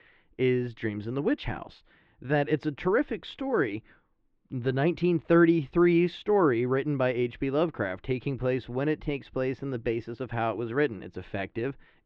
is Dreams in the Witch House. That it's a terrific story. The 1933 story written by H.P. Lovecraft, taking place when it takes place, and the basis of how it was written—it's effective.